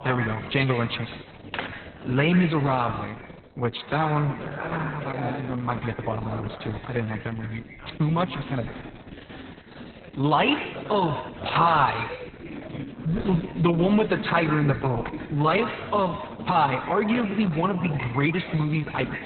there we go django unchained les miserables which that one ah that one might be at the bottom of the list too i didn't like that movie too much it was kind of boring life of Pi. The one with the tiger in the boat, Life of Pi, arguably one of the greatest movies I've